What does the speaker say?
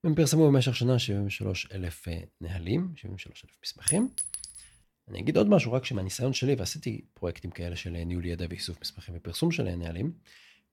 הם פרסמו במשך שנה 73 אלף נהלים, 73 אלף מסמכים. אני אגיד עוד משהו, רק שמהניסיון שלי, ועשיתי פרויקטים כאלה של ניהול ידע ואיסוף מסמכים ופרסום של נהלים.